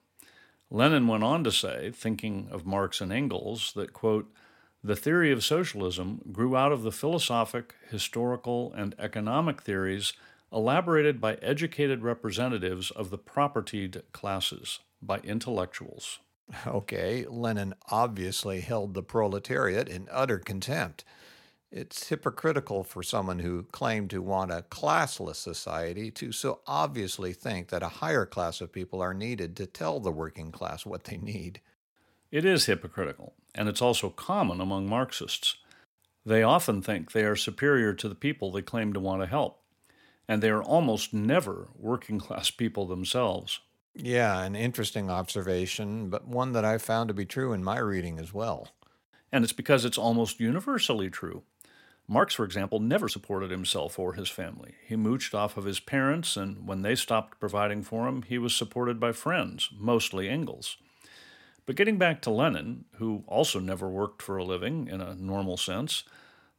lenin went on to say thinking of marx and engels that quote. The theory of socialism grew out of the philosophic, historical, and economic theories elaborated by educated representatives of the propertied classes, by intellectuals. Okay, Lenin obviously held the proletariat in utter contempt. It's hypocritical for someone who claimed to want a classless society to so obviously think that a higher class of people are needed to tell the working class what they need. It is hypocritical and it's also common among marxists. They often think they are superior to the people they claim to want to help, and they are almost never working class people themselves. Yeah, an interesting observation, but one that I found to be true in my reading as well. And it's because it's almost universally true. Marx, for example, never supported himself or his family. He mooched off of his parents and when they stopped providing for him, he was supported by friends, mostly Engels. But getting back to Lenin, who also never worked for a living in a normal sense,